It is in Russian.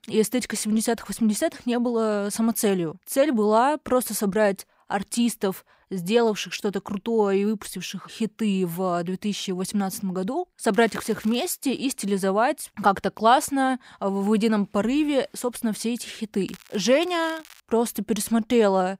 и эстетика 70-х, 80-х не было самоцелью. Цель была просто собрать артистов, сделавших что-то крутое и выпустивших хиты в 2018 году, собрать их всех вместе и стилизовать как-то классно, в едином порыве, собственно, все эти хиты. Женя просто пересмотрела